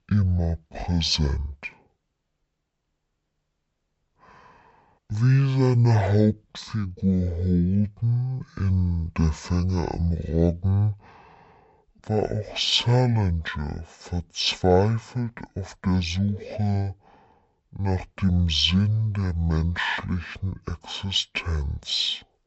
immer präsent. Wie seine Hauptfigur Holden in Der Fänger im Roggen war auch Salinger verzweifelt auf der Suche, nach dem Sinn der menschlichen Existenz.